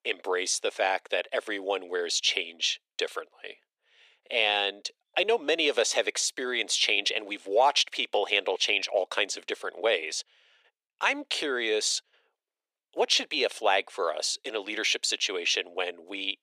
embrace the fact that everyone wears change differently and I know many of us have experienced change and we've watched people handle change all kinds of different ways. I'm curious, what should be a flag for us in a leadership situation when we,